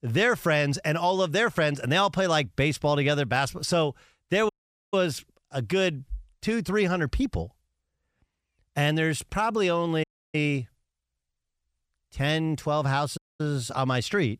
their friends and all of their friends and they all play like baseball together basketball so there was a good two three hundred people. And there's probably only 10, 12 houses on my street,